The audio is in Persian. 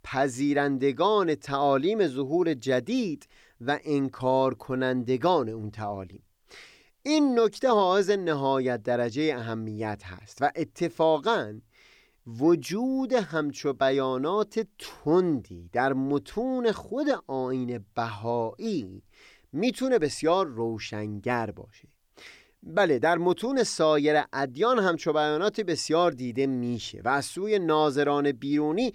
پذیرندگان تعالیم ظهور جدید و انکار کنندگان اون تعالیم این نکته ها از نهایت درجه اهمیت هست و اتفاقا وجود همچو بیانات تندی در متون خود آین بهایی میتونه بسیار روشنگر باشه بله در متون سایر ادیان هم چو بیانات بسیار دیده میشه و از سوی ناظران بیرونی